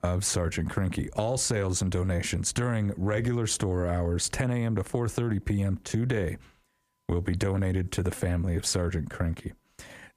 of Sergeant Cranky. All sales and donations during regular store hours, ten a.m. to four thirty p.m. today, will be donated to the family of Sergeant Cranky.